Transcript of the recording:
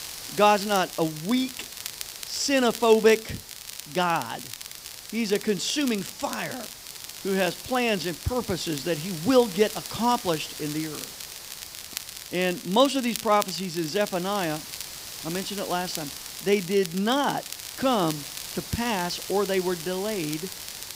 god's not a weak xenophobic god he's a consuming fire who has plans and purposes that he will get accomplished in the earth. And most of these prophecies in Zephaniah, I mentioned it last time, they did not come to pass or they were delayed